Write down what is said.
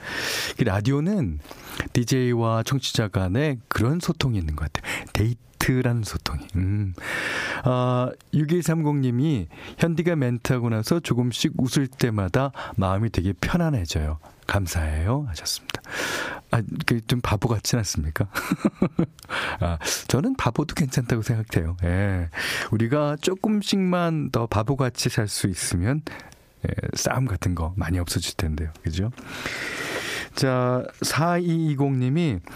예. 라디오는 DJ와 청취자 간의 그런 소통이 있는 것 같아요. 데이트라는 소통이. 음. 아. 6130 님이 현디가 멘트하고 나서 조금씩 웃을 때마다 마음이 되게 편안해져요. 감사해요 하셨습니다. 아, 그좀 바보 같지 않습니까? 아, 저는 바보도 괜찮다고 생각돼요. 예. 우리가 조금씩만 더 바보같이 살수 있으면 에, 싸움 같은 거 많이 없어질 텐데요. 그죠? 자, 4220 님이